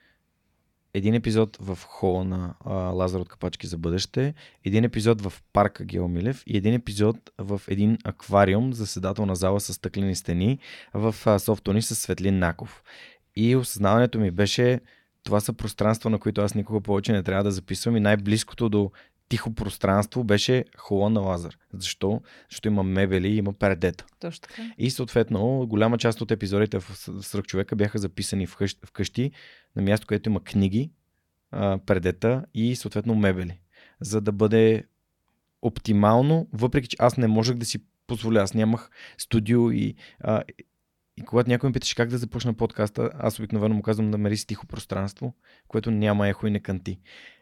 един епизод в хола на Лазар от Капачки за бъдеще, един епизод в парка Геомилев и един епизод в един аквариум за на зала с стъклени стени в софтуни с Светлин Наков. И осъзнаването ми беше това са пространства, на които аз никога повече не трябва да записвам и най-близкото до тихо пространство беше хуа на Лазар. Защо? Защото има мебели и има предета. така. И съответно голяма част от епизодите в Срък Човека бяха записани в къщи на място, което има книги, предета и съответно мебели. За да бъде оптимално, въпреки че аз не можах да си позволя, аз нямах студио и а, и, и когато някой ми питаше как да започна подкаста, аз обикновено му казвам да мери тихо пространство, което няма ехо и не кънти.